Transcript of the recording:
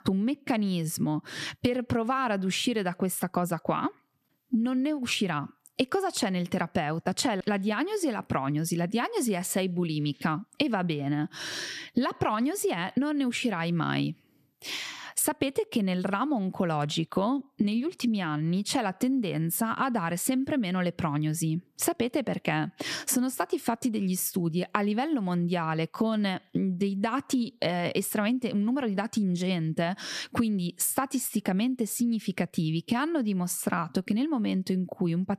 un meccanismo per provare ad uscire da questa cosa qua, non ne uscirà. E cosa c'è nel terapeuta? C'è la diagnosi e la prognosi. La diagnosi è sei bulimica e va bene. La prognosi è non ne uscirai mai. Sapete che nel ramo oncologico negli ultimi anni c'è la tendenza a dare sempre meno le prognosi. Sapete perché? Sono stati fatti degli studi a livello mondiale con dei dati, eh, estremamente, un numero di dati ingente, quindi statisticamente significativi, che hanno dimostrato che nel momento in cui un